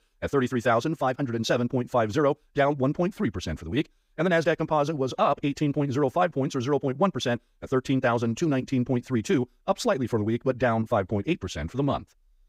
at 33507.50 down 1.3% for the week and the nasdaq composite was up 18.05 points or 0.1% at 13,219.32, up slightly for the week, but down 5.8% for the month.